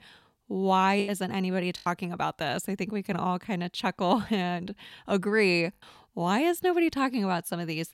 why isn't anybody talking about this i think we can all kind of chuckle and agree why is nobody talking about some of these